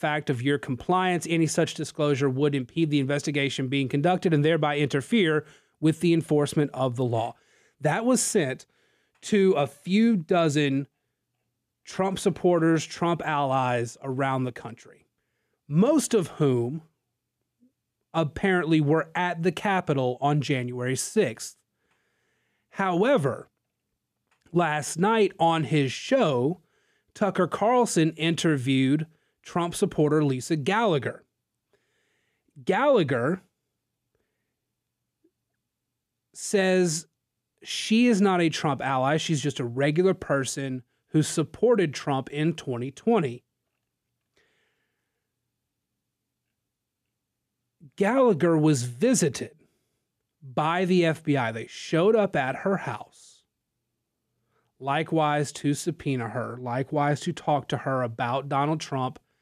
of your compliance. Any such disclosure would impede the investigation being conducted and thereby interfere with the enforcement of the law. That was sent. To a few dozen Trump supporters, Trump allies around the country, most of whom apparently were at the Capitol on January 6th. However, last night on his show, Tucker Carlson interviewed Trump supporter Lisa Gallagher. Gallagher says, she is not a Trump ally. She's just a regular person who supported Trump in 2020. Gallagher was visited by the FBI. They showed up at her house, likewise to subpoena her, likewise to talk to her about Donald Trump